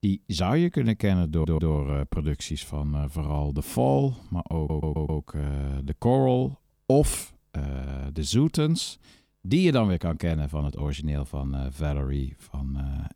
Die zou je kunnen kennen door uh, producties van uh, vooral The Fall, maar ook uh, The Coral of uh, The Zootens, die je dan weer kan kennen van het origineel van uh, Valerie van